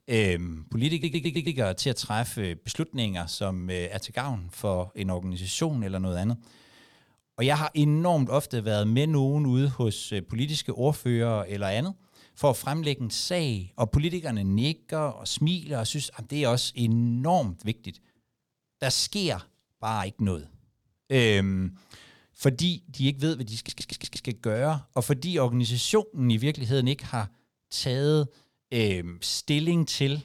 politikere til at træffe beslutninger, som øh, er til gavn for en organisation eller noget andet. Og jeg har enormt ofte været med nogen ude hos øh, politiske ordfører eller andet, for at fremlægge en sag, og politikerne nikker og smiler og synes, at det er også enormt vigtigt. Der sker bare ikke noget. Øh, fordi de ikke ved, hvad de skal gøre. Og fordi organisationen i virkeligheden ikke har taget øh, stilling til,